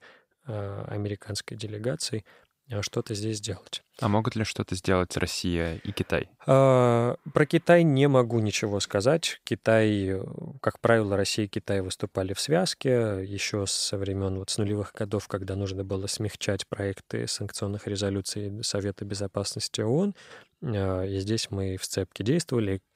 американской делегации что-то здесь сделать. А могут ли что-то сделать Россия и Китай? А, про Китай не могу ничего сказать. Китай, как правило, Россия и Китай выступали в связке еще со времен, вот с нулевых годов, когда нужно было смягчать проекты санкционных резолюций Совета Безопасности ООН. А, и здесь мы в сцепке действовали.